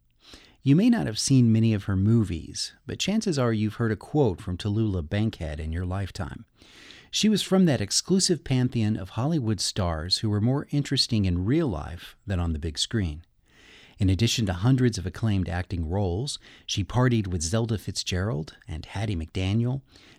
You may not have seen many of her movies, but chances are you've heard a quote from Tallulah Bankhead in your lifetime. She was from that exclusive pantheon of Hollywood stars who were more interesting in real life than on the big screen. In addition to hundreds of acclaimed acting roles, she partied with Zelda Fitzgerald and Hattie McDaniel.